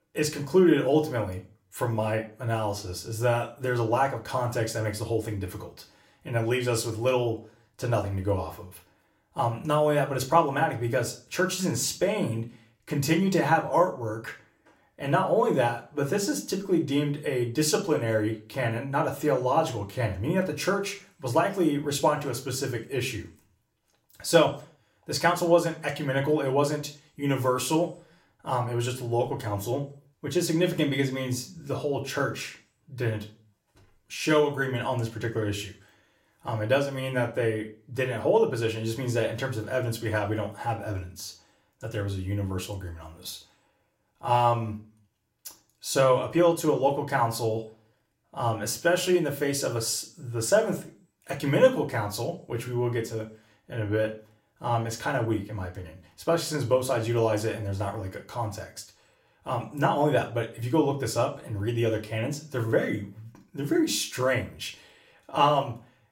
is concluded ultimately from my analysis is that there's a lack of context that makes the whole thing difficult and it leaves us with little to nothing to go off of. Um, not only that, but it's problematic because churches in Spain continue to have artwork. And not only that, but this is typically deemed a disciplinary canon, not a theological canon, meaning that the church was likely responding to a specific issue. So this council wasn't ecumenical, it wasn't universal, um, it was just a local council, which is significant because it means the whole church didn't show agreement on this particular issue. Um, it doesn't mean that they didn't hold the position. It just means that in terms of evidence we have, we don't have evidence that there was a universal agreement on this. Um, so appeal to a local council, um, especially in the face of a, the seventh ecumenical council, which we will get to in a bit, um, is kind of weak in my opinion, especially since both sides utilize it and there's not really good context. Um, not only that, but if you go look this up and read the other canons, they're very they're very strange. Um